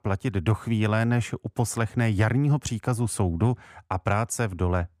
platit do chvíle, než uposlechne jarního příkazu soudu a práce v dole